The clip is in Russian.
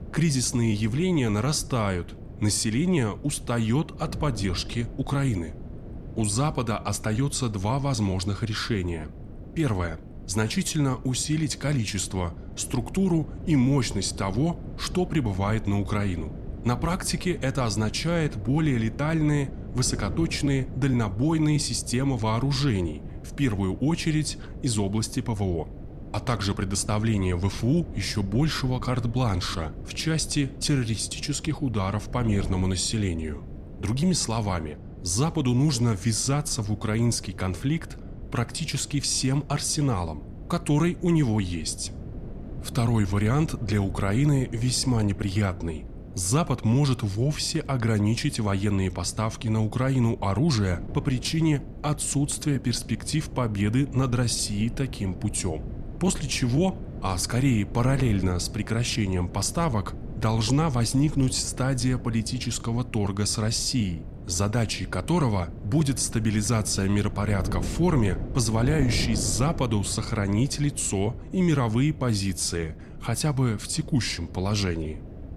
Кризисные явления нарастают. Население устает от поддержки Украины. У Запада остается два возможных решения. Первое. Значительно усилить количество структуру и мощность того, что прибывает на Украину. На практике это означает более летальные, высокоточные, дальнобойные системы вооружений, в первую очередь из области ПВО, а также предоставление ВФУ еще большего карт-бланша в части террористических ударов по мирному населению. Другими словами, Западу нужно ввязаться в украинский конфликт практически всем арсеналом, который у него есть. Второй вариант для Украины весьма неприятный. Запад может вовсе ограничить военные поставки на Украину оружия по причине отсутствия перспектив победы над Россией таким путем. После чего, а скорее параллельно с прекращением поставок, должна возникнуть стадия политического торга с Россией задачей которого будет стабилизация миропорядка в форме, позволяющей Западу сохранить лицо и мировые позиции, хотя бы в текущем положении.